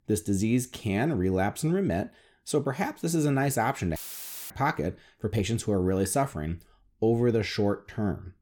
This disease can relapse and remit, so perhaps this is a nice option to pocket for patients who are really suffering over the short term.